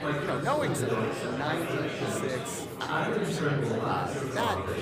you know, knowing somebody for 96 hours, uh, that that